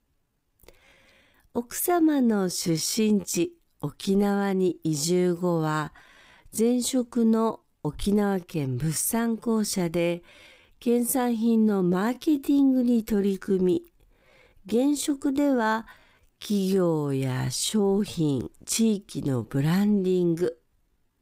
奥様の出身地沖縄に移住後は前職の沖縄県物産公社で県産品のマーケティングに取り組み現職では企業や商品地域のブランディング